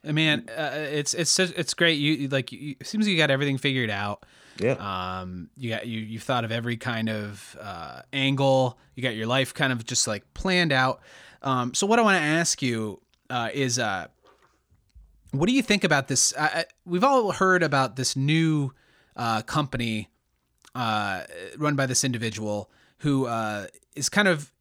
man uh, it's it's such, it's great you like you, it seems like you got everything figured out yeah um you got you you've thought of every kind of uh angle you got your life kind of just like planned out um so what i want to ask you uh is uh what do you think about this I, I, we've all heard about this new uh company uh run by this individual who uh is kind of